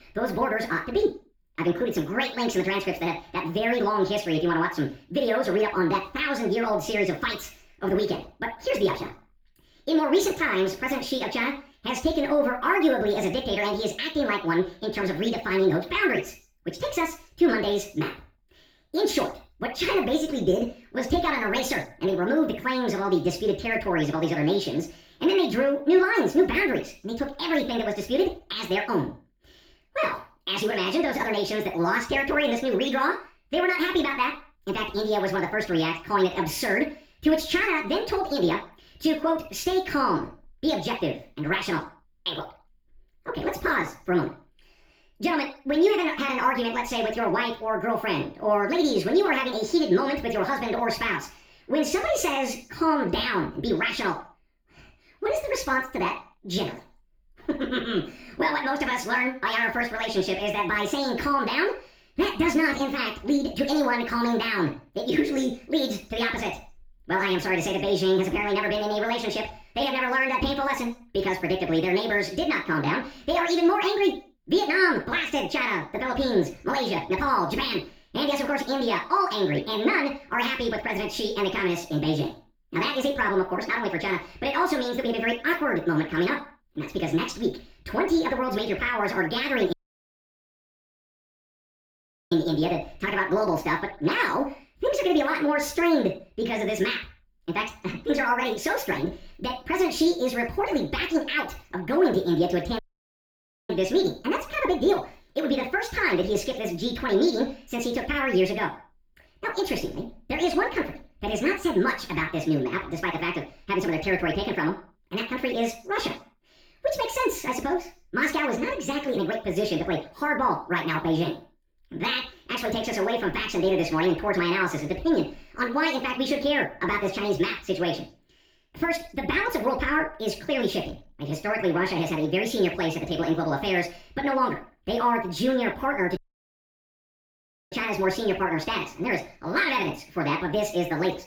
those borders ought to be. I've included some great links in the transcripts that have that very long history if you want to watch some videos or read up on that thousand year old series of fights over the weekend. But here's the upshot In more recent times, President Xi of China. Has taken over arguably as a dictator and he is acting like one in terms of redefining those boundaries. Which takes us to Monday's map. In short, what China basically did was take out an eraser and they removed the claims of all the disputed territories of all these other nations and then they drew new lines, new boundaries, and they took everything that was disputed as their own. Well, As you would imagine, those other nations that lost territory in this new redraw, they were not happy about that. In fact, India was one of the first to react, calling it absurd, to which China then told India to, quote, stay calm, be objective, and rational, end quote. Okay, let's pause for a moment. Gentlemen, when you haven't had an argument, let's say with your wife or girlfriend, or ladies, when you are having a heated moment with your husband or spouse, when somebody says, calm down and be rational, what is the response to that generally? well, what most of us learn by our first relationship is that by saying calm down, that does not, in fact, lead to anyone calming down. It usually leads to the opposite. Well, I am sorry to say that Beijing has apparently never been in a relationship. They have never learned that painful lesson because predictably their neighbors did not calm down. They are even more angry. Vietnam blasted China, the Philippines, Malaysia, Nepal, Japan, and yes, of course, India, all angry, and none are happy with President Xi and the communists in Beijing. Now, that is a problem, of course, not only for China, but it also means that we have a very awkward moment coming up. And that's because next week, 20 of the world's major powers are gathering in India to talk about global stuff. But now, things are going to be a lot more strained because of this map. In fact, things are already so strained that President Xi is reportedly backing out of going to India to attend this meeting. And that's kind of a big deal. It would be the first time that he has skipped this G20 meeting since he took power years ago. Now, interestingly, there is one country that has not said much about this new map, despite the fact of having some of their territory taken from them, and that country is Russia. Which makes sense, I suppose. Moscow is not exactly in a great position to play hardball right now with Beijing. And that actually takes us away from facts and data this morning and towards my analysis and opinion on why, in fact, we should care about this Chinese map situation. First, the balance of world power is clearly shifting. Like historically, Russia has had a very senior place at the table in global affairs, but no longer. They are the junior partner to China's more senior partner status. And there is a lot of evidence for that, but this is the latest.